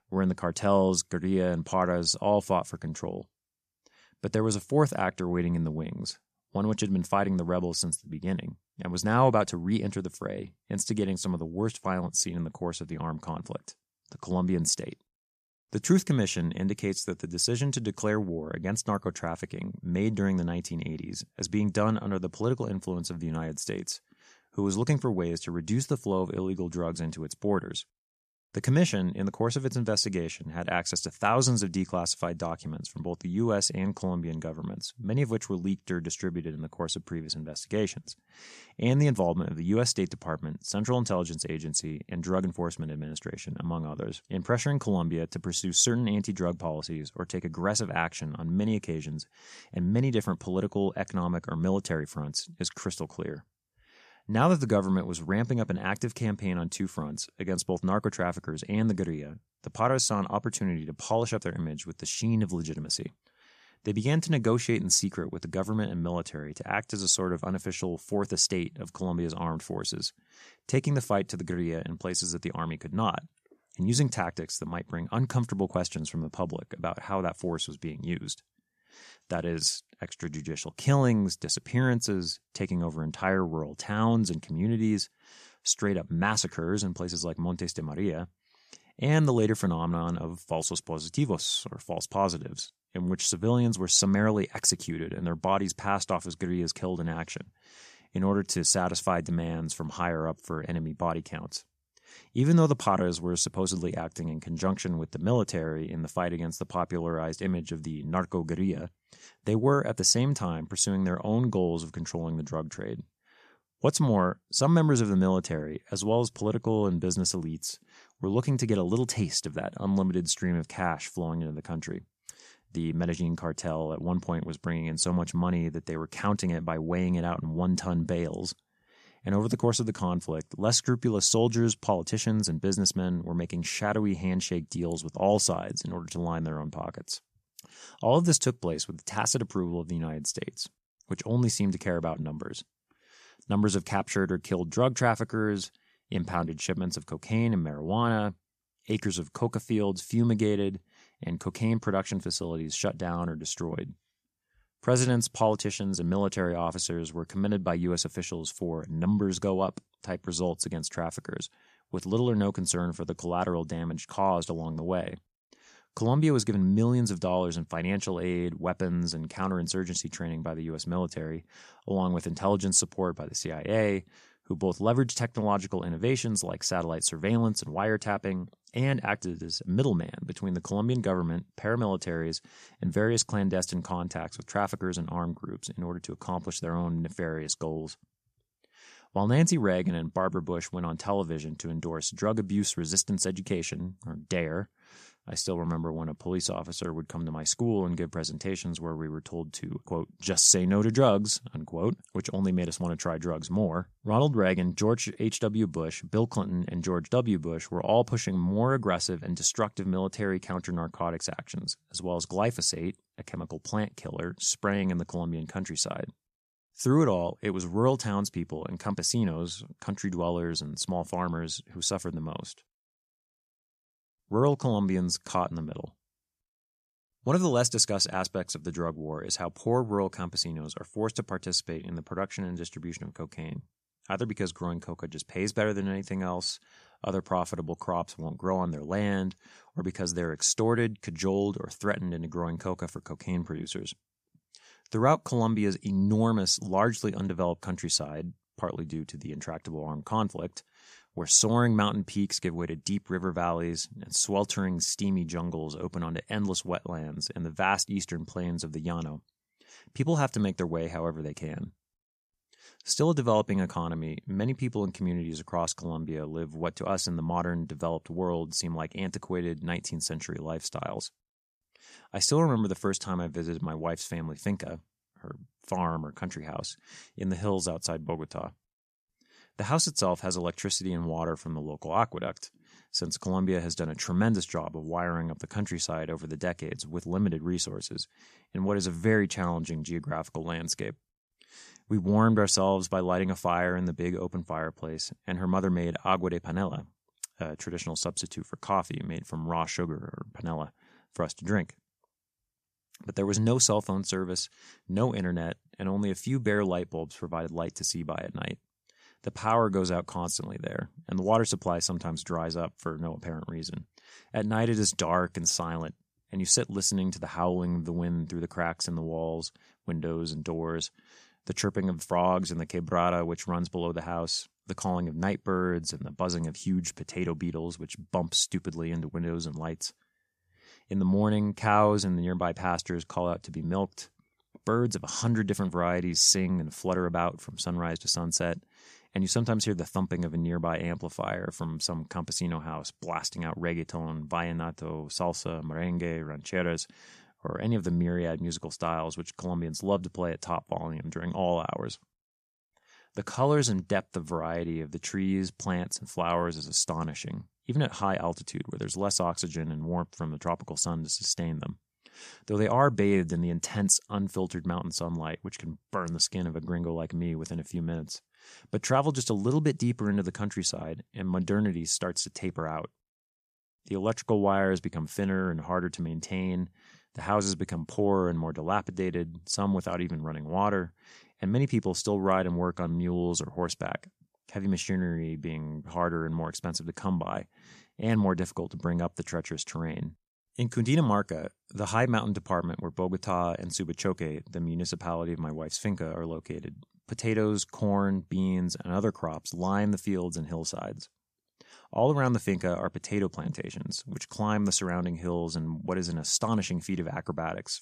wherein the cartels, guerrilla, and paras all fought for control. But there was a fourth actor waiting in the wings, one which had been fighting the rebels since the beginning, and was now about to re enter the fray, instigating some of the worst violence seen in the course of the armed conflict the Colombian state. The Truth Commission indicates that the decision to declare war against narco trafficking made during the 1980s as being done under the political influence of the United States, who was looking for ways to reduce the flow of illegal drugs into its borders. The Commission, in the course of its investigation, had access to thousands of declassified documents from both the U.S. and Colombian governments, many of which were leaked or distributed in the course of previous investigations. And the involvement of the U.S. State Department, Central Intelligence Agency, and Drug Enforcement Administration, among others, in pressuring Colombia to pursue certain anti drug policies or take aggressive action on many occasions and many different political, economic, or military fronts is crystal clear. Now that the government was ramping up an active campaign on two fronts against both narco traffickers and the guerrilla, the Paras saw an opportunity to polish up their image with the sheen of legitimacy. They began to negotiate in secret with the government and military to act as a sort of unofficial fourth estate of Colombia's armed forces, taking the fight to the guerrilla in places that the army could not, and using tactics that might bring uncomfortable questions from the public about how that force was being used. That is, Extrajudicial killings, disappearances, taking over entire rural towns and communities, straight up massacres in places like Montes de Maria, and the later phenomenon of falsos positivos, or false positives, in which civilians were summarily executed and their bodies passed off as guerrillas killed in action in order to satisfy demands from higher up for enemy body counts. Even though the paras were supposedly acting in conjunction with the military in the fight against the popularized image of the narco they were at the same time pursuing their own goals of controlling the drug trade. What's more, some members of the military, as well as political and business elites, were looking to get a little taste of that unlimited stream of cash flowing into the country. The Medellin cartel at one point was bringing in so much money that they were counting it by weighing it out in one-ton bales. And over the course of the conflict, less scrupulous soldiers, politicians, and businessmen were making shadowy handshake deals with all sides in order to line their own pockets. All of this took place with the tacit approval of the United States, which only seemed to care about numbers numbers of captured or killed drug traffickers, impounded shipments of cocaine and marijuana, acres of coca fields fumigated, and cocaine production facilities shut down or destroyed. Presidents, politicians, and military officers were commended by U.S. officials for numbers go up type results against traffickers, with little or no concern for the collateral damage caused along the way. Colombia was given millions of dollars in financial aid, weapons, and counterinsurgency training by the U.S. military, along with intelligence support by the CIA, who both leveraged technological innovations like satellite surveillance and wiretapping. And acted as a middleman between the Colombian government, paramilitaries, and various clandestine contacts with traffickers and armed groups in order to accomplish their own nefarious goals. While Nancy Reagan and Barbara Bush went on television to endorse drug abuse resistance education, or DARE, I still remember when a police officer would come to my school and give presentations where we were told to, quote, just say no to drugs, unquote, which only made us want to try drugs more. Ronald Reagan, George H.W. Bush, Bill Clinton, and George W. Bush were all pushing more aggressive and destructive military counter narcotics actions, as well as glyphosate, a chemical plant killer, spraying in the Colombian countryside. Through it all, it was rural townspeople and campesinos, country dwellers, and small farmers who suffered the most. Rural Colombians caught in the middle. One of the less discussed aspects of the drug war is how poor rural campesinos are forced to participate in the production and distribution of cocaine, either because growing coca just pays better than anything else, other profitable crops won't grow on their land, or because they're extorted, cajoled, or threatened into growing coca for cocaine producers. Throughout Colombia's enormous, largely undeveloped countryside, Partly due to the intractable armed conflict, where soaring mountain peaks give way to deep river valleys and sweltering, steamy jungles open onto endless wetlands and the vast eastern plains of the Llano, people have to make their way however they can. Still a developing economy, many people in communities across Colombia live what to us in the modern, developed world seem like antiquated 19th century lifestyles. I still remember the first time I visited my wife's family, Finca her farm or country house in the hills outside bogota the house itself has electricity and water from the local aqueduct since colombia has done a tremendous job of wiring up the countryside over the decades with limited resources in what is a very challenging geographical landscape. we warmed ourselves by lighting a fire in the big open fireplace and her mother made agua de panela a traditional substitute for coffee made from raw sugar or panela for us to drink but there was no cell phone service no internet and only a few bare light bulbs provided light to see by at night the power goes out constantly there and the water supply sometimes dries up for no apparent reason at night it is dark and silent and you sit listening to the howling of the wind through the cracks in the walls windows and doors the chirping of frogs and the quebrada which runs below the house the calling of night birds and the buzzing of huge potato beetles which bump stupidly into windows and lights in the morning, cows in the nearby pastures call out to be milked. Birds of a hundred different varieties sing and flutter about from sunrise to sunset. And you sometimes hear the thumping of a nearby amplifier from some campesino house blasting out reggaeton, vallenato, salsa, merengue, rancheras, or any of the myriad musical styles which Colombians love to play at top volume during all hours. The colors and depth of variety of the trees, plants, and flowers is astonishing. Even at high altitude, where there's less oxygen and warmth from the tropical sun to sustain them. Though they are bathed in the intense, unfiltered mountain sunlight, which can burn the skin of a gringo like me within a few minutes. But travel just a little bit deeper into the countryside, and modernity starts to taper out. The electrical wires become thinner and harder to maintain, the houses become poorer and more dilapidated, some without even running water, and many people still ride and work on mules or horseback. Heavy machinery being harder and more expensive to come by, and more difficult to bring up the treacherous terrain. In Cundinamarca, the high mountain department where Bogota and Subachoque, the municipality of my wife's finca, are located, potatoes, corn, beans, and other crops line the fields and hillsides. All around the finca are potato plantations, which climb the surrounding hills in what is an astonishing feat of acrobatics